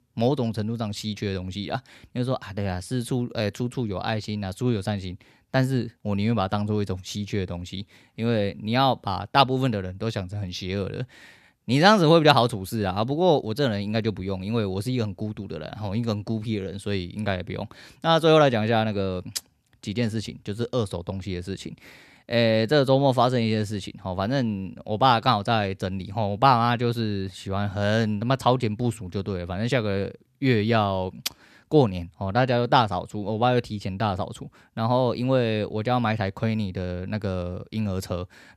某种程度上稀缺的东西啊。你就说啊，对呀、啊欸，出处哎处有爱心啊，出处有善心，但是我宁愿把它当做一种稀缺的东西，因为你要把大部分的人都想成很邪恶的，你这样子会比较好处事啊。啊，不过我这个人应该就不用，因为我是一个很孤独的人，然后一个很孤僻的人，所以应该也不用。那最后来讲一下那个。几件事情，就是二手东西的事情。诶、欸，这个周末发生一件事情。哦，反正我爸刚好在整理。我爸妈就是喜欢很他妈超前部署就对了。反正下个月要过年，哦，大家又大扫除，我爸又提前大扫除。然后，因为我就要买一台亏你的那个婴儿车